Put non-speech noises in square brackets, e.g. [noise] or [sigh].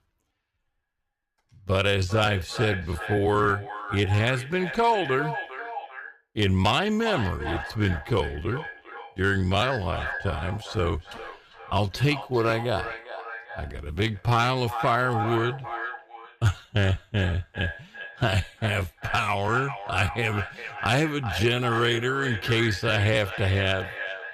but as i've said before it has been colder in my memory it's been colder during my lifetime so i'll take what i got i got a big pile of firewood [laughs] i have power i have i have a generator in case i have to have